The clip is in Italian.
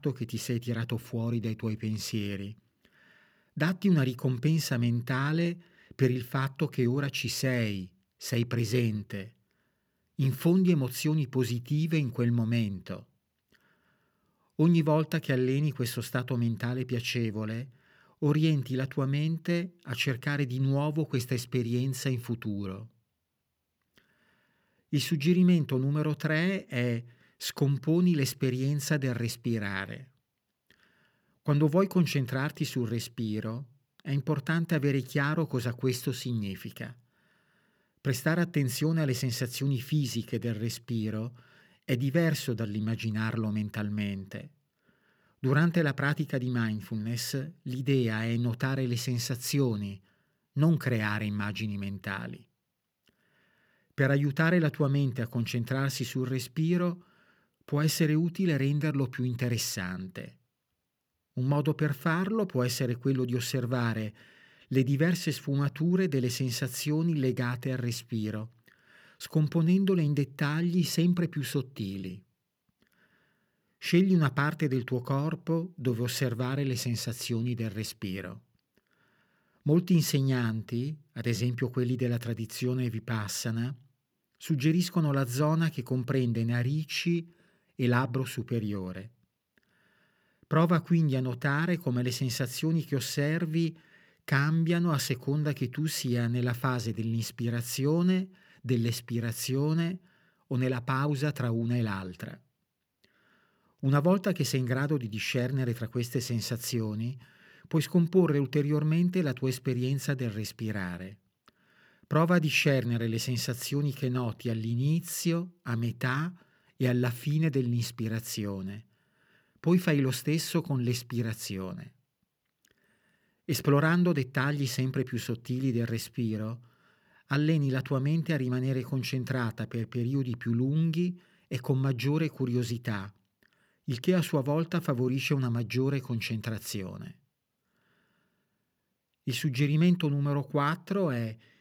che ti sei tirato fuori dai tuoi pensieri. Datti una ricompensa mentale per il fatto che ora ci sei, sei presente. Infondi emozioni positive in quel momento. Ogni volta che alleni questo stato mentale piacevole, Orienti la tua mente a cercare di nuovo questa esperienza in futuro. Il suggerimento numero tre è: scomponi l'esperienza del respirare. Quando vuoi concentrarti sul respiro, è importante avere chiaro cosa questo significa. Prestare attenzione alle sensazioni fisiche del respiro è diverso dall'immaginarlo mentalmente. Durante la pratica di mindfulness l'idea è notare le sensazioni, non creare immagini mentali. Per aiutare la tua mente a concentrarsi sul respiro può essere utile renderlo più interessante. Un modo per farlo può essere quello di osservare le diverse sfumature delle sensazioni legate al respiro, scomponendole in dettagli sempre più sottili. Scegli una parte del tuo corpo dove osservare le sensazioni del respiro. Molti insegnanti, ad esempio quelli della tradizione vipassana, suggeriscono la zona che comprende narici e labbro superiore. Prova quindi a notare come le sensazioni che osservi cambiano a seconda che tu sia nella fase dell'inspirazione, dell'espirazione o nella pausa tra una e l'altra. Una volta che sei in grado di discernere tra queste sensazioni, puoi scomporre ulteriormente la tua esperienza del respirare. Prova a discernere le sensazioni che noti all'inizio, a metà e alla fine dell'inspirazione. Poi fai lo stesso con l'espirazione. Esplorando dettagli sempre più sottili del respiro, alleni la tua mente a rimanere concentrata per periodi più lunghi e con maggiore curiosità il che a sua volta favorisce una maggiore concentrazione. Il suggerimento numero 4 è